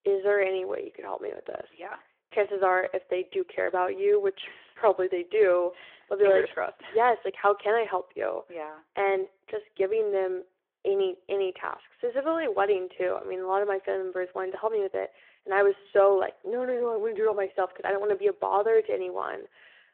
Is there any way you could help me with this? Yeah. Chances are, if they do care about you, which probably they do, they'll be Fingers like, crossed. yes, like, how can I help you? Yeah. And just giving them, any any task, specifically wedding too I mean a lot of my family members wanted to help me with it and I was so like no no no I want to do it all myself because I don't want to be a bother to anyone